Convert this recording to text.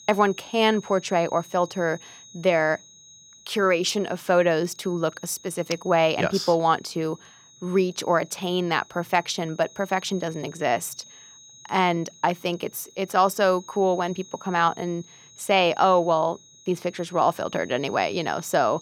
everyone can portray or filter their curation of photos to look a specific way and yes. people want to reach or attain that perfection but perfection doesn't exist and i think it's it's also cool when people come out and say oh well these pictures were all filtered anyway you know so